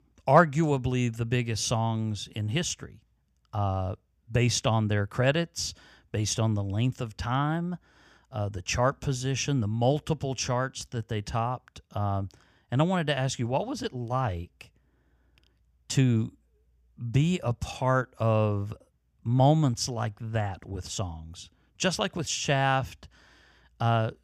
arguably the biggest songs in history uh, based on their credits, based on the length of time, uh, the chart position, the multiple charts that they topped. Um, and I wanted to ask you what was it like to be a part of? Moments like that with songs. Just like with Shaft,